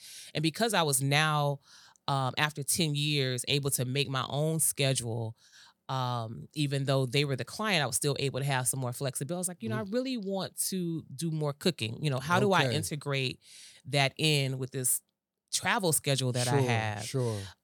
and because i was now um, after 10 years able to make my own schedule um, even though they were the client I was still able to have some more flexibility I was like you know mm-hmm. I really want to do more cooking you know how okay. do I integrate that in with this travel schedule that sure, I have